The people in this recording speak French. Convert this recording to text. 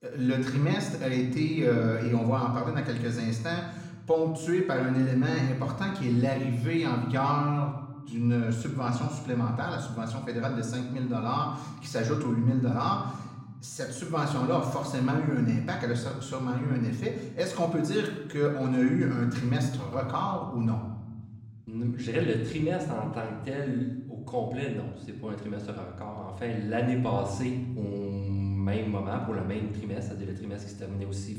Le trimestre a été, euh, et on va en parler dans quelques instants, ponctué par un élément important qui est l'arrivée en vigueur d'une subvention supplémentaire, la subvention fédérale de 5 dollars qui s'ajoute aux 8 dollars. Cette subvention-là a forcément eu un impact, elle a sûrement eu un effet. Est-ce qu'on peut dire qu'on a eu un trimestre record ou non? Je dirais, le trimestre en tant que tel au complet, non, ce n'est pas un trimestre record. Enfin, l'année passée, au même moment, pour le même trimestre, c'est-à-dire le trimestre qui se terminait aussi